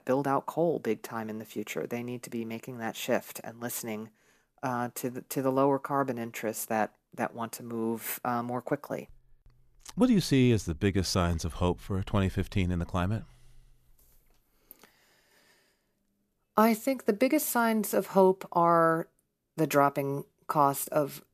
build out coal big time in the future. They need to be making that shift and listening uh, to, the, to the lower carbon interests that, that want to move uh, more quickly. What do you see as the biggest signs of hope for 2015 in the climate? i think the biggest signs of hope are the dropping cost of